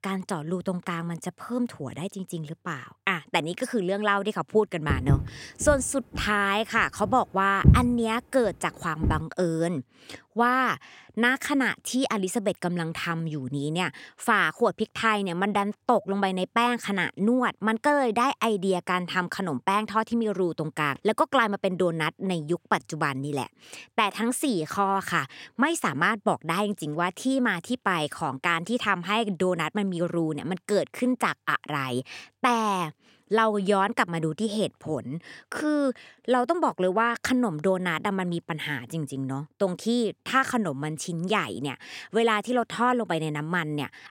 การเจาะรูตรงกลางมันจะเพิ่มถั่วได้จริงๆหรือเปล่าอะแต่นี้ก็คือเรื่องเล่าที่เขาพูดกันมาเนาะส่วนสุดท้ายค่ะเขาบอกว่าอันเนี้ยเกิดจากความบังเอิญว่าณขณะที่อลิซาเบตกาลังทําอยู่นี้เนี่ยฝาขวดพริกไทยเนี่ยมันดันตกลงไปในแป้งขณะนวดมันก็เลยได้ไอเดียการทําขนมแป้งทอดที่มีรูตรงกลางแล้วก็กลายมาเป็นโดนัทในยุคปัจจุบันนี่แหละแต่ทั้ง4ีข้อค่ะไม่สามารถบอกได้จริงๆว่าที่มาที่ไปของการที่ทําให้โดนัทมันมีรูเนี่ยมันเกิดขึ้นจากอะไรแต่เราย้อนกลับมาดูที่เหตุผลคือเราต้องบอกเลยว่าขนมโดนัทมันมีปัญหาจริงๆเนาะตรงที่ถ้าขนมมันชิ้นใหญ่เนี่ยเวลาที่เราทอดลงไปในน้ํามันเนี่ย